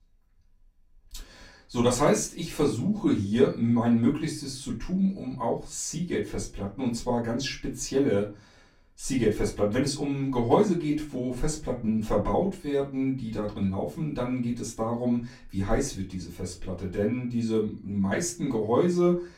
So, das heißt, ich versuche hier mein Möglichstes zu tun, um auch Seagate Festplatten und zwar ganz spezielle Seagate-Festplatten. Wenn es um Gehäuse geht, wo Festplatten verbaut werden, die da drin laufen, dann geht es darum, wie heiß wird diese Festplatte. Denn diese meisten Gehäuse